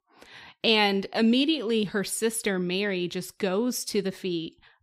and immediately her sister Mary just goes to the feet